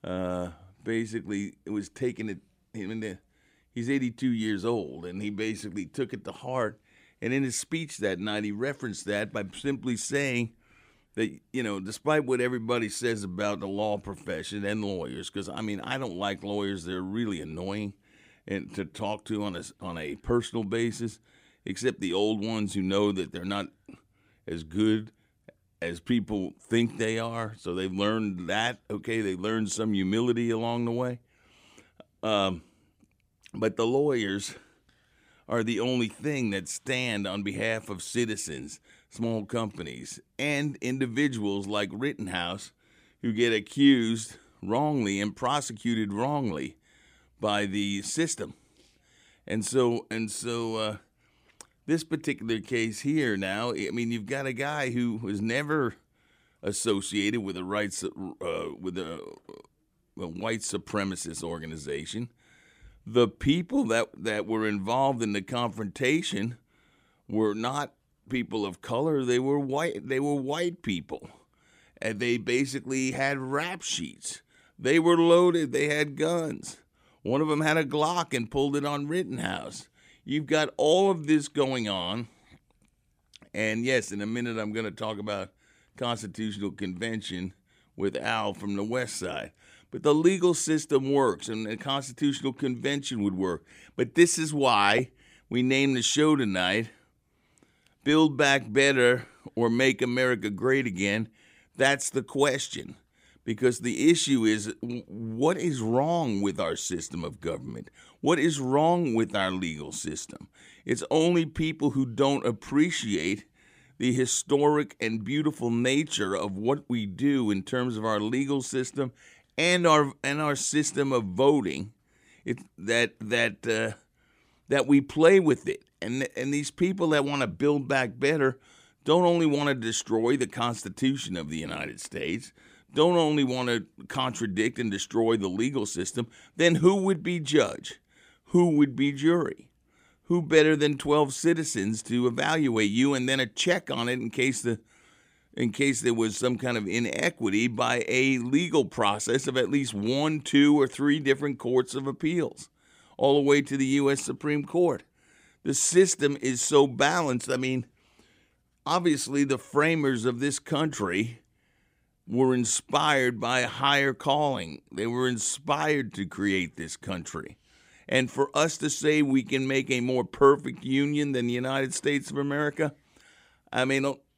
basically, it was taking it him in there. He's 82 years old and he basically took it to heart and in his speech that night he referenced that by simply saying that you know despite what everybody says about the law profession and lawyers cuz I mean I don't like lawyers they're really annoying and to talk to on a on a personal basis except the old ones who know that they're not as good as people think they are so they've learned that okay they learned some humility along the way um but the lawyers are the only thing that stand on behalf of citizens, small companies, and individuals like Rittenhouse who get accused wrongly and prosecuted wrongly by the system. And so, and so uh, this particular case here now, I mean, you've got a guy who was never associated with a, rights, uh, with a, a white supremacist organization. The people that, that were involved in the confrontation were not people of color. They were white. They were white people, and they basically had rap sheets. They were loaded. They had guns. One of them had a Glock and pulled it on Rittenhouse. You've got all of this going on, and yes, in a minute I'm going to talk about constitutional convention with Al from the West Side. But the legal system works and the Constitutional Convention would work. But this is why we named the show tonight Build Back Better or Make America Great Again. That's the question. Because the issue is what is wrong with our system of government? What is wrong with our legal system? It's only people who don't appreciate the historic and beautiful nature of what we do in terms of our legal system. And our and our system of voting, it, that that uh, that we play with it, and and these people that want to build back better, don't only want to destroy the Constitution of the United States, don't only want to contradict and destroy the legal system. Then who would be judge? Who would be jury? Who better than twelve citizens to evaluate you and then a check on it in case the. In case there was some kind of inequity by a legal process of at least one, two, or three different courts of appeals, all the way to the U.S. Supreme Court. The system is so balanced. I mean, obviously, the framers of this country were inspired by a higher calling, they were inspired to create this country. And for us to say we can make a more perfect union than the United States of America, I mean,